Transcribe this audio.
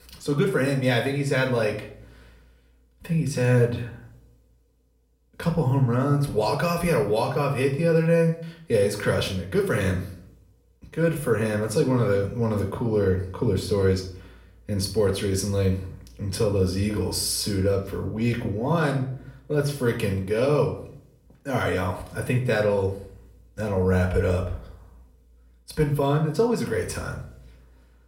So good for him. Yeah, I think he's had like, I think he's had. Couple home runs. Walk off. He had a walk off hit the other day. Yeah, he's crushing it. Good for him. Good for him. That's like one of the one of the cooler cooler stories in sports recently. Until those Eagles suit up for week one. Let's freaking go. Alright, y'all. I think that'll that'll wrap it up. It's been fun. It's always a great time.